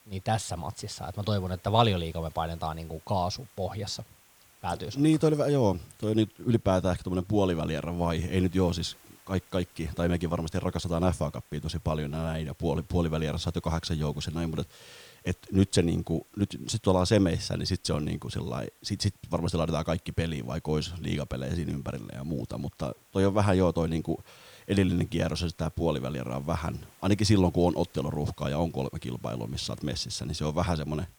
niin tässä matsissa, että mä toivon, että valioliikamme painetaan niin kaasupohjassa niin, toi, oli, joo, toi nyt ylipäätään ehkä tuommoinen vai ei nyt joo siis. kaikki, kaikki tai mekin varmasti rakastetaan FA kappia tosi paljon ja näin, ja puoli, sata jo kahdeksan joukossa näin, mutta että et nyt se niinku, nyt sit ollaan semeissä, niin sit se on niinku sillai, sit, sit varmasti laitetaan kaikki peliin, vai olisi liigapelejä ympärille ja muuta, mutta toi on vähän joo toi niinku edellinen kierros ja sitä puoliväliä on vähän, ainakin silloin kun on otteluruhkaa ja on kolme kilpailua missä olet messissä, niin se on vähän semmoinen